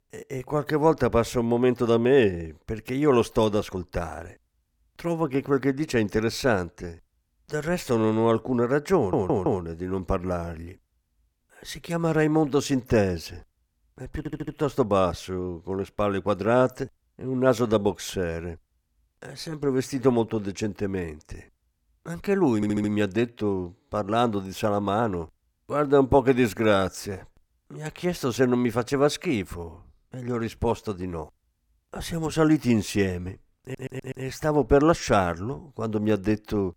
E, e qualche volta passa un momento da me perché io lo sto ad ascoltare. Trovo che quel che dice è interessante. Del resto non ho alcuna ragione di non parlargli. Si chiama Raimondo Sintese. È piuttosto basso, con le spalle quadrate e un naso da boxere. È sempre vestito molto decentemente. Anche lui mi ha detto, parlando di Salamano, guarda un po' che disgrazie. Mi ha chiesto se non mi faceva schifo e gli ho risposto di no. Ma siamo saliti insieme e stavo per lasciarlo quando mi ha detto,